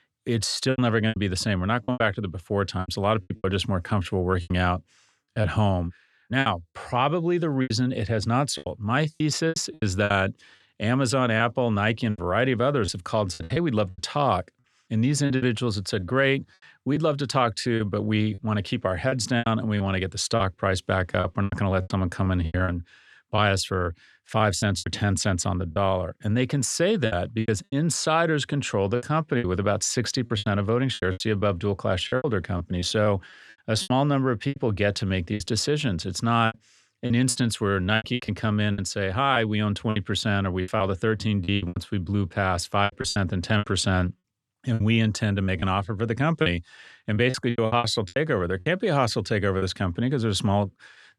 it's still never going to be the same. We're not going back to the before times. A lot of people are just more comfortable working out at home now. Probably the reason it has not sold. My thesis is that Amazon, Apple, Nike, and a variety of others have called and said, "Hey, we'd love to talk." And these individuals have said, "Great, we'd love to talk to, but we want to keep our heads down and we want to get the stock price back up. We're not going to let someone come in here and." buy us for five cents or ten cents on the dollar and they can say that because insiders control the company with about 60% of voting shares see above dual class shareholder companies so a small number of people get to make these decisions it's not an instance where nike can come in and say hi we own 20% or we filed a 13d once we blew past 5% and 10% and we intend to make an offer for the company and basically do a hostile takeover there can't be a hostile takeover of this company because there's a small